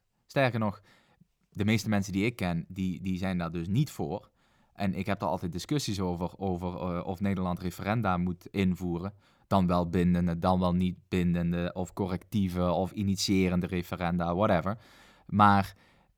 Sterker nog de meeste mensen die ik ken, die, die zijn daar dus niet voor. en ik heb er altijd discussies over over uh, of Nederland referenda moet invoeren, dan wel bindende, dan wel niet bindende, of correctieve of initiërende referenda, whatever. maar